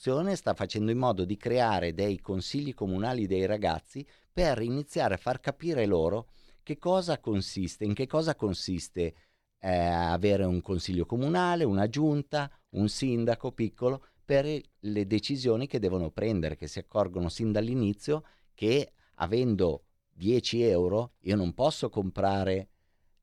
sta facendo in modo di creare dei consigli comunali dei ragazzi per iniziare a far capire loro che cosa consiste, in che cosa consiste avere un consiglio comunale, una giunta, un sindaco piccolo per le decisioni che devono prendere, che si accorgono sin dall'inizio che avendo 10 euro io non posso comprare